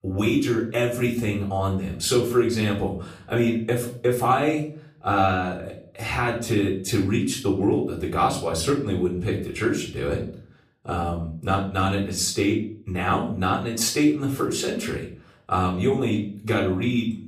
wager everything on them. So, for example, I mean, if if I uh, had to to reach the world of the gospel, I certainly wouldn't pick the church to do it. Um, not not in its state now, not in its state in the first century. Um, you only got to read